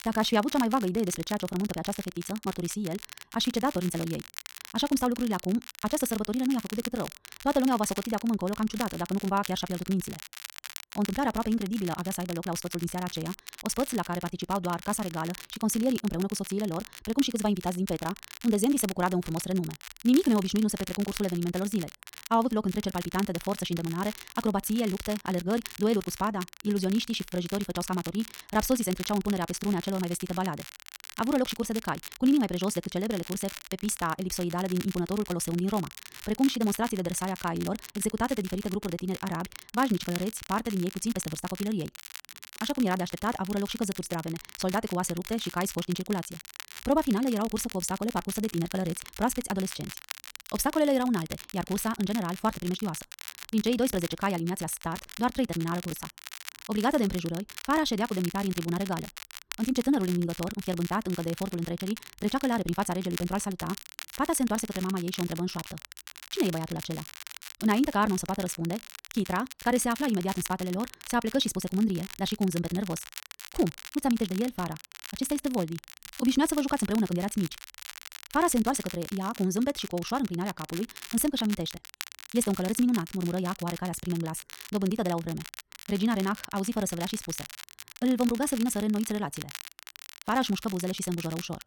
Dacă aș fi avut cea mai vagă idee despre ceea ce o frământă pe această fetiță, mărturisi el, aș fi cedat orințelor ei. Așa cum stau lucrurile acum, această sărbătorire nu i-a făcut decât rău. Toată lumea o va socoti de acum încolo cam ciudată, dacă nu cumva chiar și-a pierdut mințile. O întâmplare aproape incredibilă avea să aibă loc la o ospățul din seara aceea, ospăți la care participau doar casa regală și consilierii împreună cu soțiile lor, precum și câțiva invitați din Petra, unde Zendi se bucura de un frumos renume. Nimic neobișnuit nu se petrecu în cursul evenimentelor zilei. Au avut loc întreceri palpitante de forță și îndemânare, acrobație, lupte, alergări, dueluri cu spada, iluzioniștii și vrăjitorii făceau scamatorii, rapsozii se întreceau în punerea pe strune a celor mai vestite balade. Avură loc și curse de cai, cu nimic mai prejos decât celebrele curse pe pista elipsoidală din impunătorul Coloseum din Roma, precum și demonstrații de dresare a cailor, executate de diferite grupuri de tineri arabi, vașnici călăreți, parte din ei puțin peste vârsta copilăriei. Așa cum era de așteptat, avură loc și căzături zdravene, soldate cu oase rupte și cai scoși din circulație. Proba finală era o cursă cu obstacole parcursă de tineri călăreți, proaspeți adolescenți. Obstacolele erau înalte, iar cursa, în general, foarte primejdioasă. Din cei 12 cai aliniați la start, doar trei terminară cursa. Obligată de împrejurări, fara ședea cu demnitarii în tribuna regală în timp ce tânărul învingător, înfierbântat încă de efortul întrecerii, trecea călare prin fața regelui pentru a-l saluta, fata se întoarse către mama ei și o întrebă în șoaptă. Cine e băiatul acela? Înainte ca Arnon să poată răspunde, Chitra, care se afla imediat în spatele lor, se aplecă și spuse cu mândrie, dar și cu un zâmbet nervos. Cum? Nu-ți amintești de el, Fara? Acesta este Voldi, Obișnuiați să vă jucați împreună când erați mici. Fara se întoarse către ea cu un zâmbet și cu o ușoară înclinare a capului, însemn că își amintește. Este un călăreț minunat, murmură ea cu oarecare asprime în glas, dobândită de la o vreme. Regina Renach auzi fără să vrea și spuse. Îl vom ruga să vină să reînnoiți relațiile. Fara își mușcă buzele și se îmbujoră ușor.